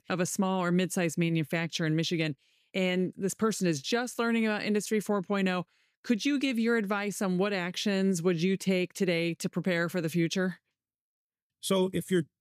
of a small or mid-sized manufacturer in michigan and this person is just learning about industry 4.0 could you give your advice on what actions would you take today to prepare for the future so if you're